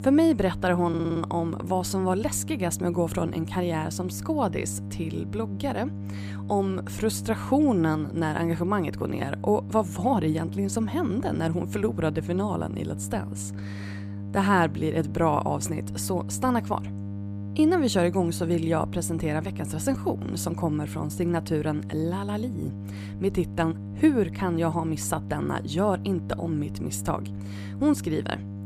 För mig berättar hon om vad som var läskigast med att gå från en karriär som skådis till bloggare. Om frustrationen när engagemanget går ner och vad var det egentligen som hände när hon förlorade finalen i Let's Dance. Det här blir ett bra avsnitt så stanna kvar. Innan vi kör igång så vill jag presentera en veckans recension som kommer från signaturen Lalali med titeln Hur kan jag ha missat denna gör inte om mitt misstag. Hon skriver